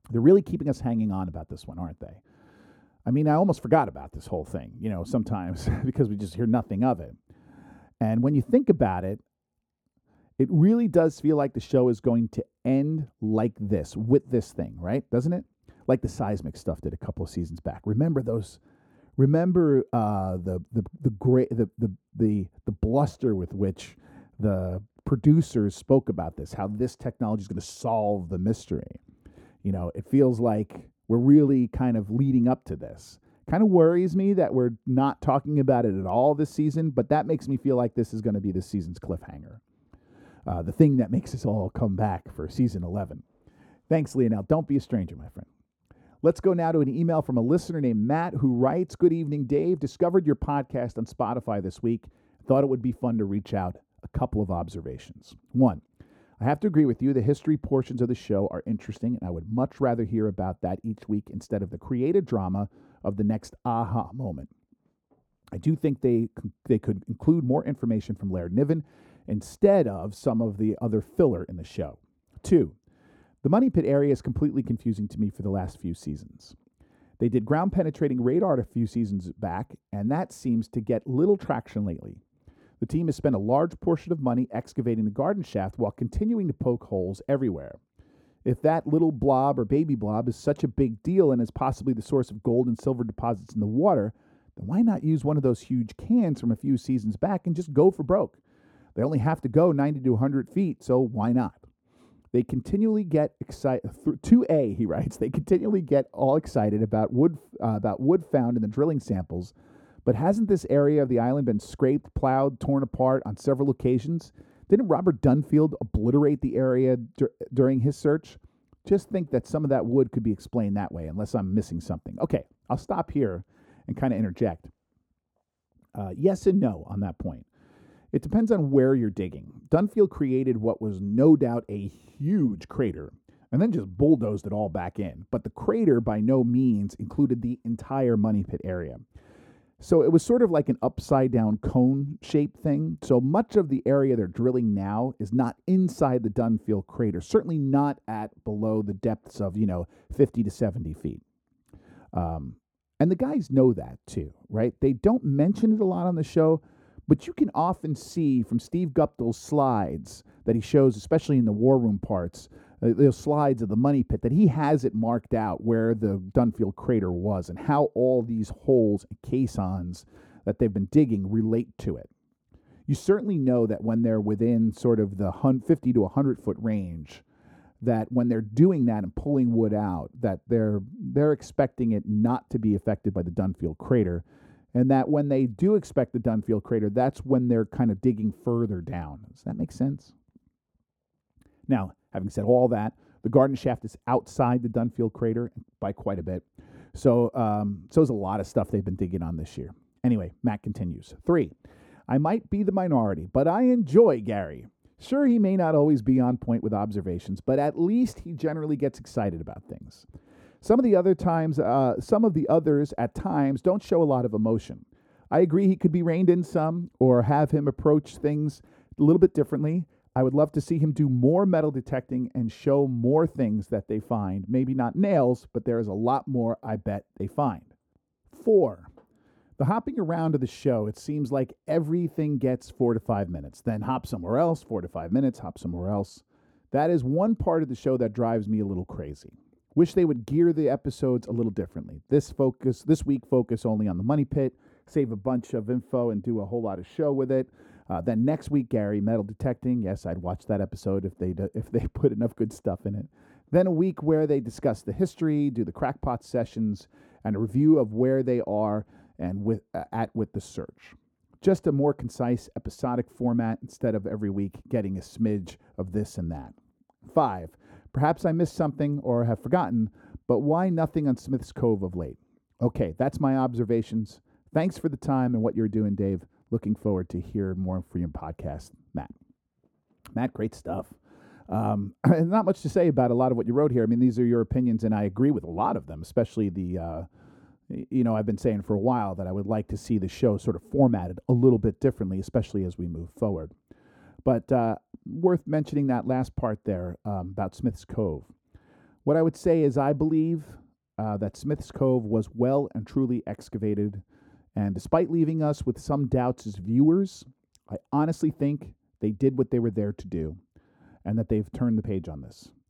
They're really keeping us hanging on about this one, aren't they? I mean, I almost forgot about this whole thing. You know, sometimes because we just hear nothing of it. And when you think about it, it really does feel like the show is going to end like this with this thing, right? Doesn't it? Like the seismic stuff did a couple of seasons back. Remember those remember uh the the great the the, the the bluster with which the producers spoke about this how this technology is going to solve the mystery you know it feels like we're really kind of leading up to this kind of worries me that we're not talking about it at all this season but that makes me feel like this is going to be the season's cliffhanger uh, the thing that makes us all come back for season 11. thanks Lionel. don't be a stranger my friend let's go now to an email from a listener named matt who writes good evening dave discovered your podcast on spotify this week thought it would be fun to reach out a couple of observations one i have to agree with you the history portions of the show are interesting and i would much rather hear about that each week instead of the created drama of the next aha moment i do think they, they could include more information from laird niven instead of some of the other filler in the show two the money pit area is completely confusing to me for the last few seasons. They did ground penetrating radar a few seasons back, and that seems to get little traction lately. The team has spent a large portion of money excavating the garden shaft while continuing to poke holes everywhere. If that little blob or baby blob is such a big deal and is possibly the source of gold and silver deposits in the water, then why not use one of those huge cans from a few seasons back and just go for broke? They only have to go 90 to 100 feet, so why not? They continually get excited. Two A, he writes. They continually get all excited about wood uh, about wood found in the drilling samples. But hasn't this area of the island been scraped, plowed, torn apart on several occasions? Didn't Robert Dunfield obliterate the area dur- during his search? Just think that some of that wood could be explained that way, unless I'm missing something. Okay, I'll stop here and kind of interject. Uh, yes and no on that point it depends on where you're digging dunfield created what was no doubt a huge crater and then just bulldozed it all back in but the crater by no means included the entire money pit area so it was sort of like an upside down cone shape thing so much of the area they're drilling now is not inside the dunfield crater certainly not at below the depths of you know 50 to 70 feet um, and the guys know that too right they don't mention it a lot on the show but you can often see from Steve Gupta's slides that he shows, especially in the war room parts, the slides of the money pit, that he has it marked out where the Dunfield crater was and how all these holes and caissons that they've been digging relate to it. You certainly know that when they're within sort of the 50 to 100 foot range, that when they're doing that and pulling wood out, that they're, they're expecting it not to be affected by the Dunfield crater and that when they do expect the Dunfield crater that's when they're kind of digging further down. Does that make sense? Now, having said all that, the Garden Shaft is outside the Dunfield crater by quite a bit. So, um so there's a lot of stuff they've been digging on this year. Anyway, Matt continues. 3. I might be the minority, but I enjoy Gary sure he may not always be on point with observations but at least he generally gets excited about things some of the other times uh, some of the others at times don't show a lot of emotion i agree he could be reined in some or have him approach things a little bit differently i would love to see him do more metal detecting and show more things that they find maybe not nails but there is a lot more i bet they find four the hopping around of the show, it seems like everything gets four to five minutes. Then hop somewhere else, four to five minutes, hop somewhere else. That is one part of the show that drives me a little crazy wish they would gear the episodes a little differently this focus this week focus only on the money pit save a bunch of info and do a whole lot of show with it uh, then next week gary metal detecting yes i'd watch that episode if they if they put enough good stuff in it then a week where they discuss the history do the crackpot sessions and a review of where they are and with uh, at with the search just a more concise episodic format instead of every week getting a smidge of this and that five perhaps i missed something or have forgotten but why nothing on smith's cove of late okay that's my observations thanks for the time and what you're doing dave looking forward to hear more free your podcast matt matt great stuff um and not much to say about a lot of what you wrote here i mean these are your opinions and i agree with a lot of them especially the uh you know i've been saying for a while that i would like to see the show sort of formatted a little bit differently especially as we move forward but uh Worth mentioning that last part there um, about Smith's Cove. What I would say is, I believe uh, that Smith's Cove was well and truly excavated. And despite leaving us with some doubts as viewers, I honestly think they did what they were there to do and that they've turned the page on this.